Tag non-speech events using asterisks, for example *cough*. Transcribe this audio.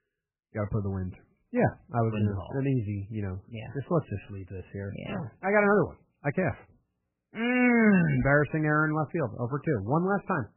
Got to play the wind. Yeah, I was going to. an easy, you know. Yeah, just let's just leave this here. Yeah, *laughs* I got another one. I calf. Mm. Embarrassing error in left field over two. One last time.